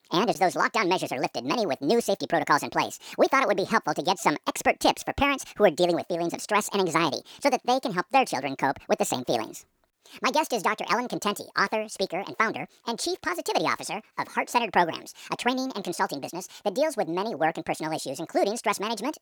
And as those lockdown measures are lifted, many with new safety protocols in place, we thought it would be helpful to get some expert tips for parents who are dealing with feelings of stress and anxiety so that they can help their children cope with the same feelings. My guest is Dr. Ellen Contenti, author, speaker, and founder and chief positivity officer of Heart-Centered Programs, a training and consulting business that deals with many work and personal issues including stress management